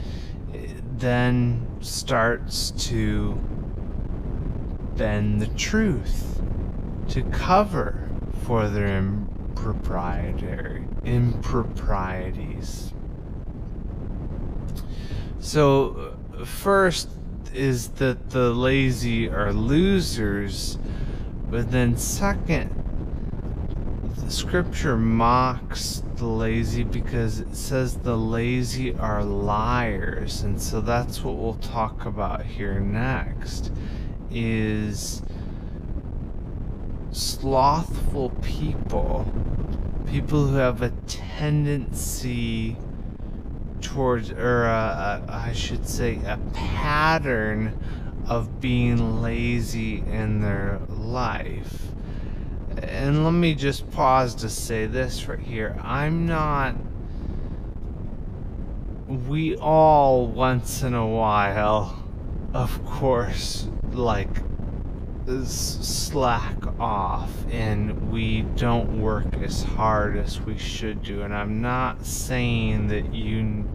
then starts to bend the truth to cover for their improprietary improprieties so first is that the lazy are losers but then second the scripture mocks the lazy because it says the lazy are liars and so that's what we'll talk about here next is slothful people people who have a tendency towards or a, i should say a pattern of being lazy in their life and let me just pause to say this right here i'm not we all once in a while of course like slack off and we don't work as hard as we should do and i'm not saying that you n-